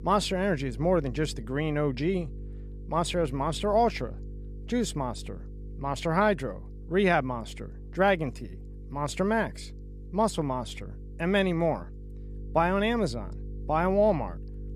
Monster Energy is more than just the green OG. Monster has Monster Ultra. Juice Monster, Monster Hydro, Rehab Monster, Dragon Tea, Monster Max, Muscle Monster, and many more. Buy on Amazon, buy on Walmart,